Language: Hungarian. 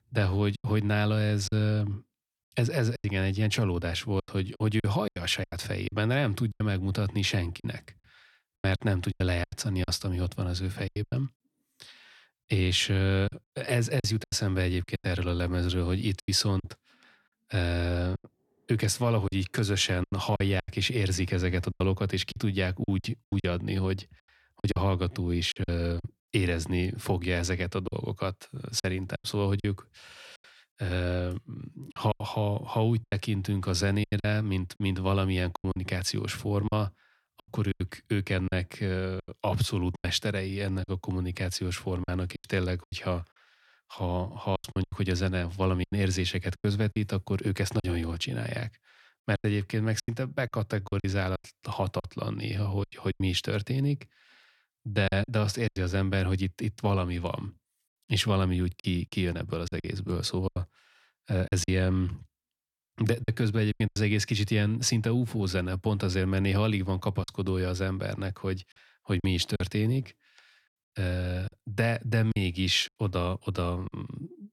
De hogy, hogy nála ez ez, ez. ez igen egy ilyen csalódás volt, hogy hogy ő hallja a saját fejében, nem tudja megmutatni senkinek, mert nem tudja lejátszani azt, ami ott van az ő fejében. És ez, ez jut eszembe egyébként erről a lemezről, hogy itt viszont ők ezt valahogy így közösen hallják és érzik ezeket a dalokat, és ki tudják úgy, úgy adni, hogy, hogy a hallgató is érezni fogja ezeket a dolgokat, szerintem. Szóval, hogy ők, ha, ha, ha, úgy tekintünk a zenére, mint, mint valamilyen kommunikációs forma, akkor ők, ők ennek abszolút mesterei ennek a kommunikációs formának, és tényleg, hogyha ha, ha azt mondjuk, hogy a zene valamilyen érzéseket közvetít, akkor ők ezt nagyon jól csinálják. Mert egyébként meg szinte bekategorizálhatatlan néha, hogy, hogy mi is történik, de de azt érzi az ember, hogy itt, itt valami van, és valami úgy kijön ki ebből az egészből. Szóval ez ilyen... De, de közben egyébként az egész kicsit ilyen szinte UFO zene, pont azért, mert néha alig van kapaszkodója az embernek, hogy, hogy mi is történik, de, de mégis oda, oda